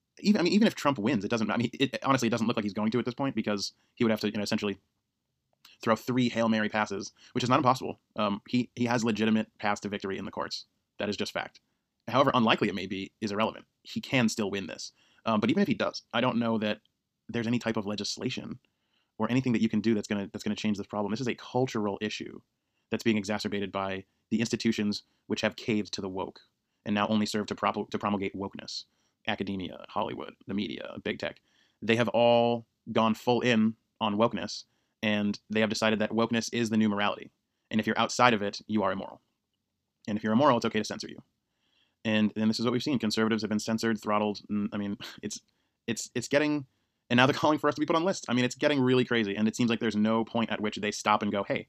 i mean even if trump wins it doesn't i mean it, it honestly it doesn't look like he's going to at this point because he would have to you know essentially throw three hail mary passes which is not impossible um, he he has legitimate paths to victory in the courts that is just fact. However unlikely it may be is irrelevant. He can still win this. Um, but even if he does, I don't know that there's any type of legislation or anything that you can do that's going that's gonna change this problem. This is a cultural issue that's being exacerbated by the institutions which have caved to the woke and now only serve to prop- to promulgate wokeness academia, Hollywood, the media, big tech, they have all gone full in on wokeness and they have decided that wokeness is the new morality. And if you're outside of it, you are immoral. And if you're immoral, it's okay to censor you. And then this is what we've seen conservatives have been censored, throttled, I mean, it's it's it's getting and now they're calling for us to be put on lists i mean it's getting really crazy and it seems like there's no point at which they stop and go hey